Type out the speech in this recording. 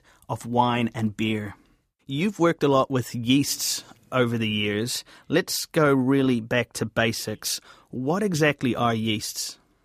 of wine and beer. You've worked a lot with yeasts over the years let's go really back to basics what exactly are yeasts